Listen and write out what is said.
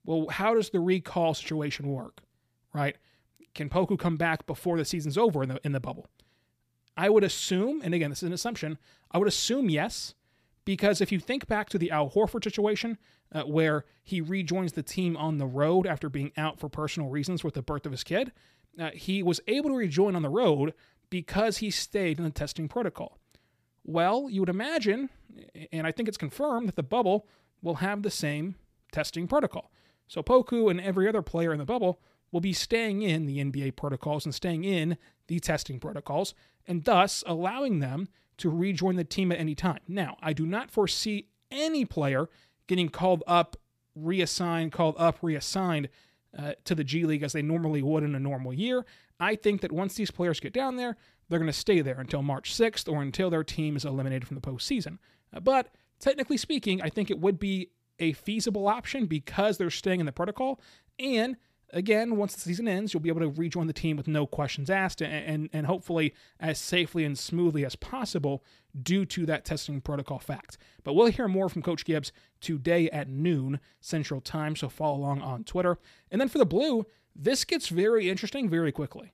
Well, how does the recall situation work? Right? Can Poku come back before the season's over in the, in the bubble? I would assume, and again, this is an assumption. I would assume yes. Because if you think back to the Al Horford situation, uh, where he rejoins the team on the road after being out for personal reasons with the birth of his kid, uh, he was able to rejoin on the road because he stayed in the testing protocol. Well, you would imagine, and I think it's confirmed, that the bubble will have the same testing protocol. So Poku and every other player in the bubble will be staying in the NBA protocols and staying in the testing protocols, and thus allowing them. To rejoin the team at any time. Now, I do not foresee any player getting called up, reassigned, called up, reassigned uh, to the G League as they normally would in a normal year. I think that once these players get down there, they're going to stay there until March 6th or until their team is eliminated from the postseason. Uh, But technically speaking, I think it would be a feasible option because they're staying in the protocol and. Again, once the season ends, you'll be able to rejoin the team with no questions asked and, and, and hopefully as safely and smoothly as possible due to that testing protocol fact. But we'll hear more from Coach Gibbs today at noon Central Time, so follow along on Twitter. And then for the Blue, this gets very interesting very quickly.